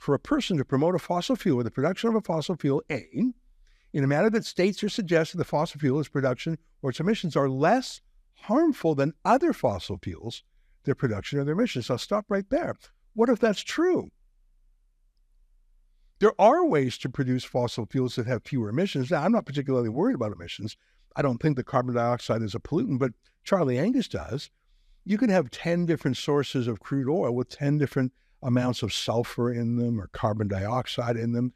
for a person to promote a fossil fuel or the production of a fossil fuel, A, in a manner that states or suggests that the fossil fuel fuel's production or its emissions are less harmful than other fossil fuels, their production or their emissions. So I'll stop right there. What if that's true? There are ways to produce fossil fuels that have fewer emissions. Now, I'm not particularly worried about emissions. I don't think that carbon dioxide is a pollutant, but Charlie Angus does. You can have ten different sources of crude oil with ten different amounts of sulfur in them or carbon dioxide in them.